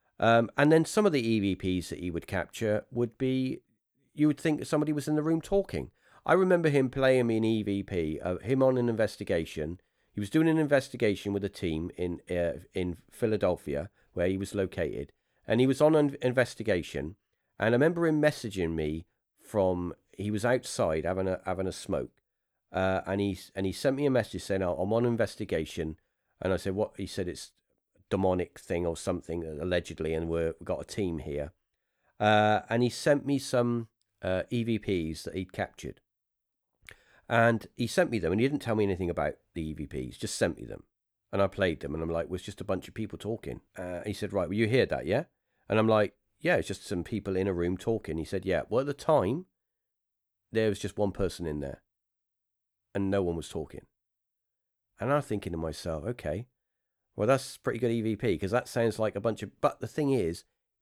and then some of the EVPs that he would capture would be you would think somebody was in the room talking. I remember him playing me an EVP uh, him on an investigation. He was doing an investigation with a team in uh, in Philadelphia. Where he was located, and he was on an investigation, and I remember him messaging me from he was outside having a, having a smoke, uh, and he and he sent me a message saying, oh, "I'm on an investigation," and I said, "What?" He said, "It's a demonic thing or something allegedly," and we're, we've got a team here, uh, and he sent me some uh, EVPs that he'd captured, and he sent me them, and he didn't tell me anything about the EVPs, just sent me them. And I played them, and I'm like, "Was well, just a bunch of people talking." Uh, he said, "Right, well, you hear that, yeah?" And I'm like, "Yeah, it's just some people in a room talking." He said, "Yeah, well, at the time, there was just one person in there, and no one was talking." And I'm thinking to myself, "Okay, well, that's pretty good EVP, because that sounds like a bunch of." But the thing is,